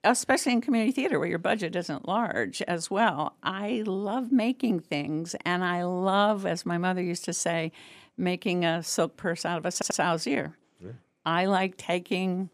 especially in community theater where your budget isn't large as well I love making things and I love as my mother used to say making a silk purse out of a sow's ear yeah. I like taking